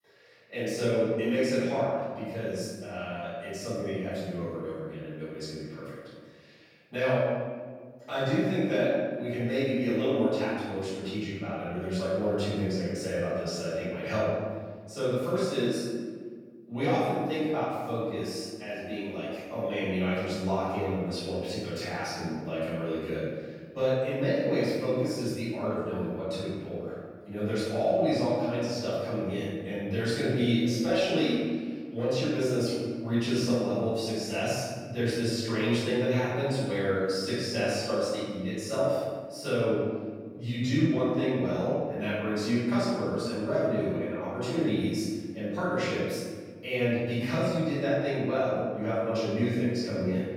and so it makes it hard because uh, it's something that you have to do over and over again and nobody's going to be perfect now i do think that we can maybe be a little more tactical or strategic about it or there's like one or two things i could say about this that i think might help so the first is we often think about focus as being like, oh man, you know, I can just lock in on this one particular task and like I'm really good. But in many ways focus is the art of knowing what to ignore. You know, there's always all kinds of stuff coming in and there's going to be especially once your business reaches some level of success, there's this strange thing that happens where success starts to eat itself. So you do one thing well and that brings you customers and revenue and opportunities and partnerships. And because you did that thing well, you have a bunch of new things coming in,